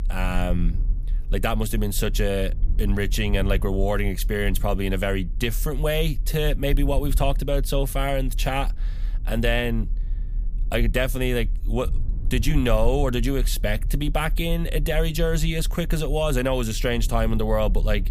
Um, like that must have been such a enriching and like rewarding experience, probably in a very different way to maybe what we've talked about so far in the chat. And then I definitely like what. Did you know or did you expect to be back in a Derry jersey as quick as it was? I know it was a strange time in the world, but like